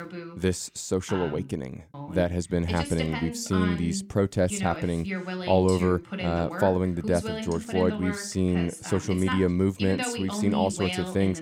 this social awakening that has been happening. We've seen these protests happening all over uh, following the death of George Floyd. We've seen social media movements, we've seen all sorts of things,